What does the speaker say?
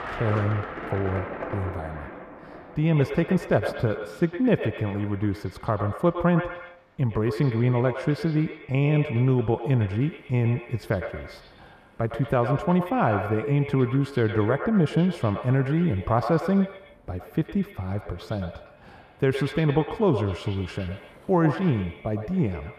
caring for the environment diem has taken steps to significantly reduce its carbon footprint embracing green electricity and renewable energy in its factories by 2025 they aim to reduce their direct emissions from energy and processing by 55%, their sustainable closure solution, Origine by DM,